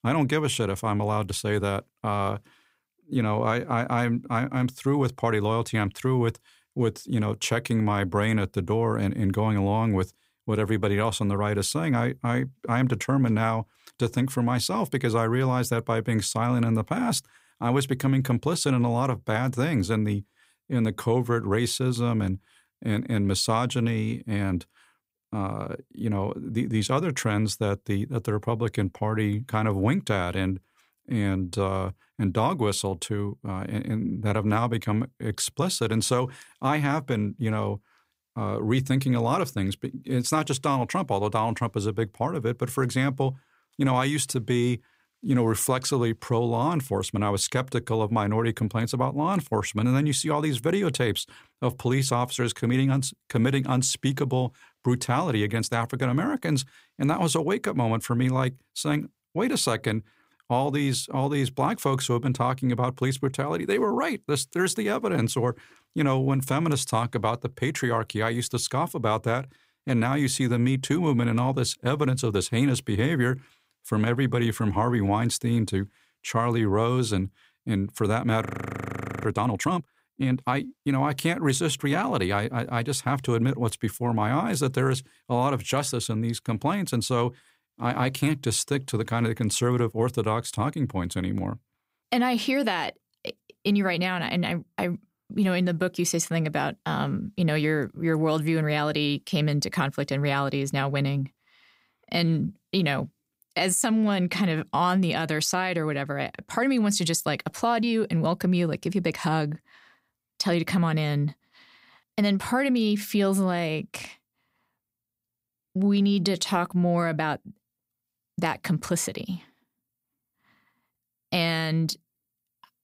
I don't give a shit if I'm allowed to say that. Uh, you know, I, I I'm I, I'm through with party loyalty. I'm through with with, you know, checking my brain at the door and, and going along with what everybody else on the right is saying. I, I, I am determined now to think for myself because I realize that by being silent in the past, I was becoming complicit in a lot of bad things, in the in the covert racism and and, and misogyny and uh, you know the, these other trends that the that the Republican Party kind of winked at and and uh, and dog whistled to, uh, and, and that have now become explicit. And so I have been, you know, uh, rethinking a lot of things. It's not just Donald Trump, although Donald Trump is a big part of it. But for example, you know, I used to be you know reflexively pro law enforcement i was skeptical of minority complaints about law enforcement and then you see all these videotapes of police officers committing uns- committing unspeakable brutality against african americans and that was a wake up moment for me like saying wait a second all these all these black folks who have been talking about police brutality they were right there's, there's the evidence or you know when feminists talk about the patriarchy i used to scoff about that and now you see the me too movement and all this evidence of this heinous behavior from everybody, from Harvey Weinstein to Charlie Rose, and, and for that matter, Donald Trump, and I, you know, I can't resist reality. I, I I just have to admit what's before my eyes that there is a lot of justice in these complaints, and so I, I can't just stick to the kind of conservative orthodox talking points anymore. And I hear that in you right now, and I, and I, I, you know, in the book, you say something about, um, you know, your your worldview and reality came into conflict, and reality is now winning, and you know. As someone kind of on the other side or whatever, part of me wants to just like applaud you and welcome you, like give you a big hug, tell you to come on in. And then part of me feels like we need to talk more about that complicity. And